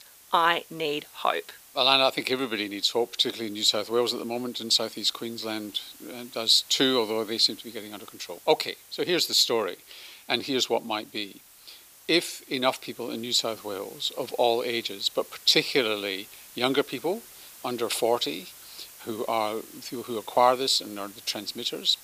i need hope. well i think everybody needs hope, particularly in new south wales at the moment and southeast queensland does too, although they seem to be getting under control. okay, so here's the story. and here's what might be. if enough people in new south wales of all ages, but particularly younger people under 40, who are people who acquire this and are the transmitters,